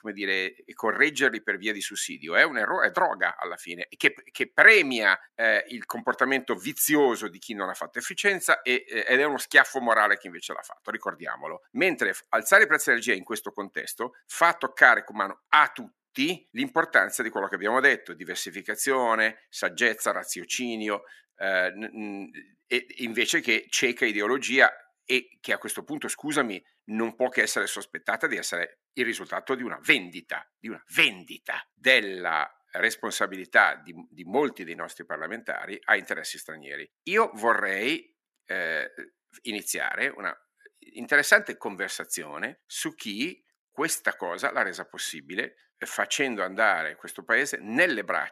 dire, e correggerli per via di sussidio è un errore, è droga alla fine che, che premia eh, il comportamento vizioso di chi non ha fatto efficienza e- ed è uno schiaffo morale chi invece l'ha fatto. Ricordiamolo. Mentre alzare i prezzi dell'energia in questo contesto fa toccare con mano a. Tu- L'importanza di quello che abbiamo detto, diversificazione, saggezza, raziocinio, eh, invece che cieca ideologia, e che a questo punto, scusami, non può che essere sospettata di essere il risultato di una vendita, di una vendita della responsabilità di di molti dei nostri parlamentari a interessi stranieri. Io vorrei eh, iniziare una interessante conversazione su chi questa cosa l'ha resa possibile facendo andare questo paese nelle